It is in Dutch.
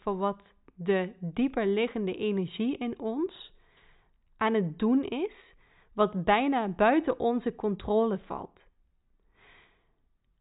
voor wat de dieper liggende energie in ons aan het doen is, wat bijna buiten onze controle valt.